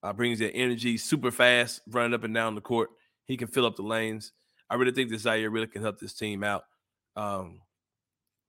uh, brings the energy super fast running up and down the court he can fill up the lanes i really think this Zaire really can help this team out um